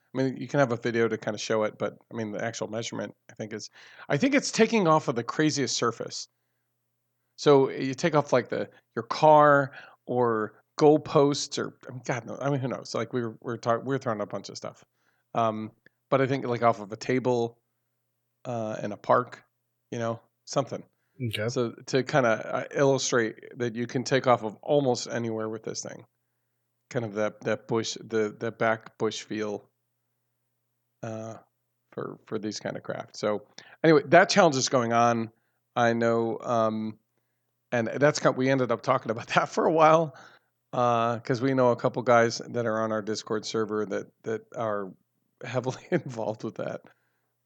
I mean, you can have a video to kind of show it, but I mean, the actual measurement, I think is, I think it's taking off of the craziest surface. So you take off like the your car or goalposts or God no, I mean who knows? Like we were we we're ta- we we're throwing up a bunch of stuff, um, but I think like off of a table, uh, in a park, you know something. Okay. So to kind of illustrate that you can take off of almost anywhere with this thing kind of that that bush the that back bush feel uh, for for these kind of craft. so anyway that challenge is going on i know um, and that's kind of we ended up talking about that for a while because uh, we know a couple guys that are on our discord server that that are heavily involved with that